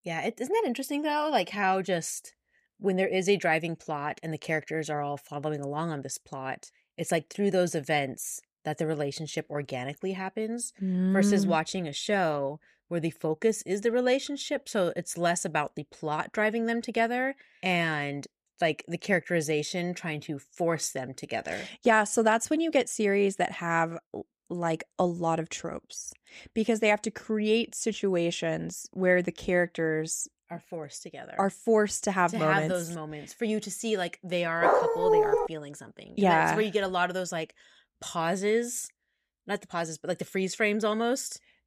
yeah it, isn't that interesting though like how just when there is a driving plot and the characters are all following along on this plot, it's like through those events that the relationship organically happens mm. versus watching a show where the focus is the relationship. So it's less about the plot driving them together and like the characterization trying to force them together. Yeah. So that's when you get series that have like a lot of tropes because they have to create situations where the characters are forced together. Are forced to have to moments. To have those moments. For you to see like they are a couple. They are feeling something. Yeah. That's where you get a lot of those like pauses. Not the pauses, but like the freeze frames almost.